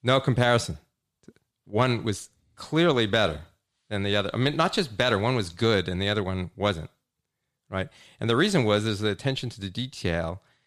no comparison one was clearly better than the other, I mean, not just better. One was good, and the other one wasn't, right? And the reason was is the attention to the detail,